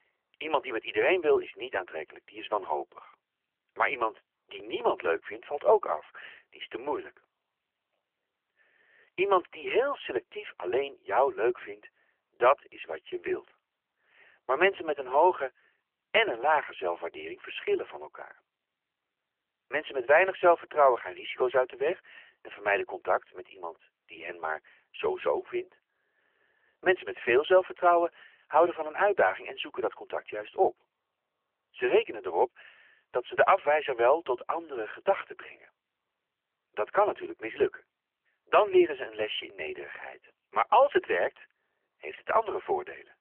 Iemand die met iedereen wil is niet aantrekkelijk, die is wanhopig. Maar iemand die niemand leuk vindt, valt ook af. Die is te moeilijk. Iemand die heel selectief alleen jou leuk vindt, dat is wat je wilt. Maar mensen met een hoge en een lage zelfwaardering verschillen van elkaar. Mensen met weinig zelfvertrouwen gaan risico's uit de weg en vermijden contact met iemand die hen maar zo zo vindt. Mensen met veel zelfvertrouwen Houden van een uitdaging en zoeken dat contact juist op. Ze rekenen erop dat ze de afwijzer wel tot andere gedachten brengen. Dat kan natuurlijk mislukken. Dan leren ze een lesje in nederigheid. Maar als het werkt, heeft het andere voordelen.